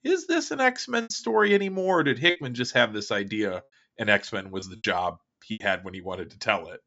is this an X-Men story anymore? Or did Hickman just have this idea and X-Men was the job he had when he wanted to tell it?